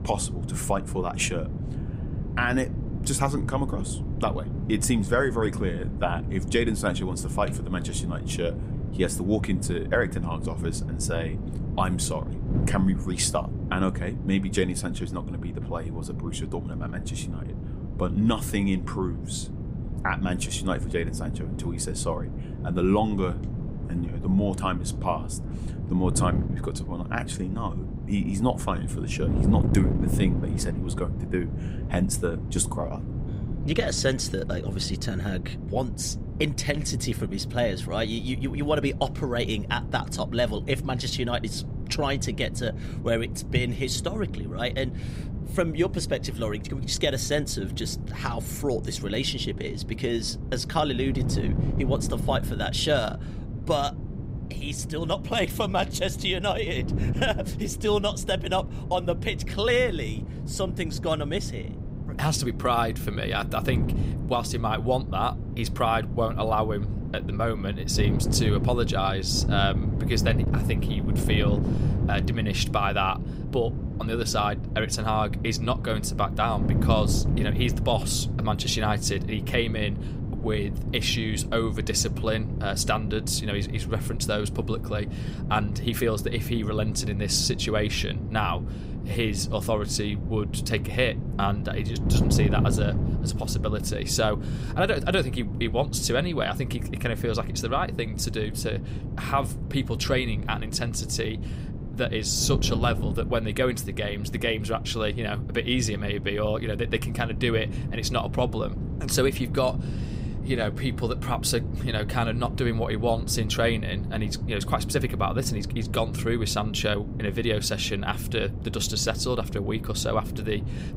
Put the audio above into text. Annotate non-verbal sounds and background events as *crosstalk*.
possible to fight for that shirt. And it just hasn't come across that way. It seems very, very clear that if Jaden Sancho wants to fight for the Manchester United shirt, he has to walk into Eric Ten Hag's office and say, I'm sorry, can we restart? And okay, maybe Jaden Sancho is not going to be the player he was at Bruce Dortmund Dortmund at Manchester United. But nothing improves at Manchester United for Jaden Sancho until he says sorry. And the longer and you know the more time has passed, the more time you've got to point out. Actually, no, he, he's not fighting for the shirt. He's not doing the thing that he said he was going to do. Hence the just grow up. Mm. You get a sense that like obviously Tan Hag wants intensity from his players, right? You you you want to be operating at that top level if Manchester United's Trying to get to where it's been historically, right? And from your perspective, Laurie, can we just get a sense of just how fraught this relationship is? Because as Carl alluded to, he wants to fight for that shirt, but he's still not playing for Manchester United. *laughs* he's still not stepping up on the pitch. Clearly, something's going to miss here. It has to be pride for me. I, th- I think whilst he might want that, his pride won't allow him at the moment. It seems to apologise um, because then I think he would feel uh, diminished by that. But on the other side, Ten Hag is not going to back down because you know he's the boss of Manchester United. And he came in with issues over discipline uh, standards. You know he's, he's referenced those publicly, and he feels that if he relented in this situation now, his authority would take a hit. And he just doesn't see that as a as a possibility. So, and I don't I don't think he, he wants to anyway. I think he, he kind of feels like it's the right thing to do to have people training at an intensity that is such a level that when they go into the games, the games are actually you know a bit easier maybe, or you know that they, they can kind of do it and it's not a problem. And so, if you've got. You know, people that perhaps are you know kind of not doing what he wants in training, and he's you know he's quite specific about this, and he's he's gone through with Sancho in a video session after the dust has settled, after a week or so, after the